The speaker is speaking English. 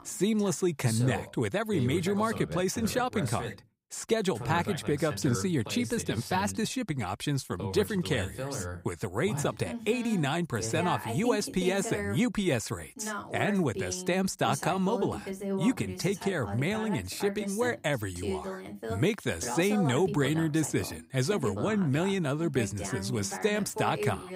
seamlessly connect with every major marketplace and shopping cart. Schedule package pickups and see your cheapest and fastest shipping options from different carriers with rates up to 89% off USPS and UPS rates. And with the stamps.com mobile app, you can take care of mailing and shipping wherever you are. Make the same no-brainer decision as over 1 million other businesses with stamps.com.